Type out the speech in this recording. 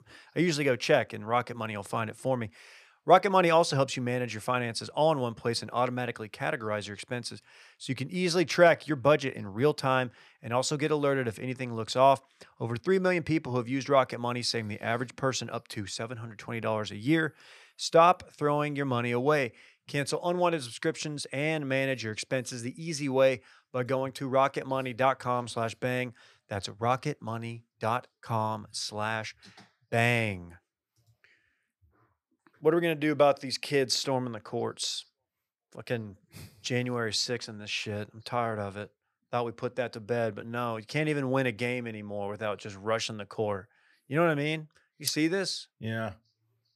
i usually go check and rocket money will find it for me Rocket Money also helps you manage your finances all in one place and automatically categorize your expenses so you can easily track your budget in real time and also get alerted if anything looks off. Over three million people who have used Rocket Money, saving the average person up to $720 a year. Stop throwing your money away. Cancel unwanted subscriptions and manage your expenses the easy way by going to rocketmoney.com/slash bang. That's rocketmoney.com slash bang. What are we going to do about these kids storming the courts? Fucking like January 6th and this shit. I'm tired of it. Thought we put that to bed, but no. You can't even win a game anymore without just rushing the court. You know what I mean? You see this? Yeah.